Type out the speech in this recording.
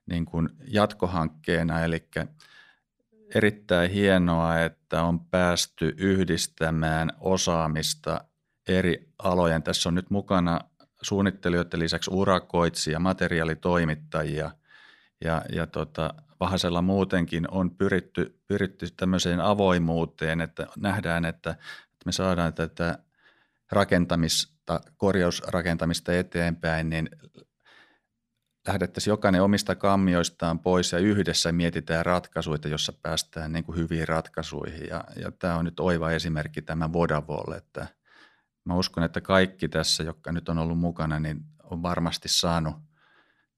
niin jatkohankkeena, eli erittäin hienoa, että on päästy yhdistämään osaamista eri alojen. Tässä on nyt mukana suunnittelijoiden lisäksi urakoitsija, materiaalitoimittajia ja, ja tota, Vahasella muutenkin on pyritty, pyritty, tämmöiseen avoimuuteen, että nähdään, että, että me saadaan tätä rakentamista, korjausrakentamista eteenpäin, niin lähdettäisiin jokainen omista kammioistaan pois ja yhdessä mietitään ratkaisuja, jossa päästään niin kuin hyviin ratkaisuihin. Ja, ja tämä on nyt oiva esimerkki tämä Vodavolle, Mä uskon, että kaikki tässä, jotka nyt on ollut mukana, niin on varmasti saanut,